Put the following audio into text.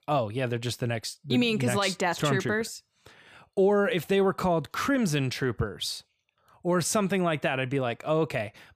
oh yeah they're just the next you the mean because like death troopers trooper. or if they were called crimson troopers or something like that I'd be like oh, okay